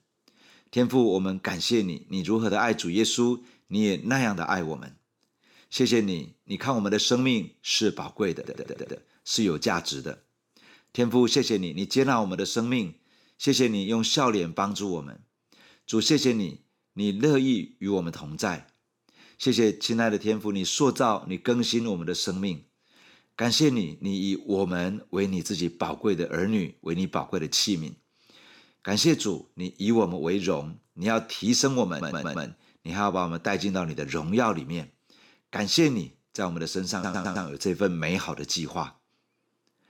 。天父，我们感谢你，你如何的爱主耶稣，你也那样的爱我们。谢谢你，你看我们的生命是宝贵的，是有价值的。天父，谢谢你，你接纳我们的生命，谢谢你用笑脸帮助我们。主，谢谢你，你乐意与我们同在。谢谢亲爱的天父，你塑造、你更新我们的生命。感谢你，你以我们为你自己宝贵的儿女，为你宝贵的器皿。感谢主，你以我们为荣，你要提升我们，你还要把我们带进到你的荣耀里面。感谢你在我们的身上有这份美好的计划。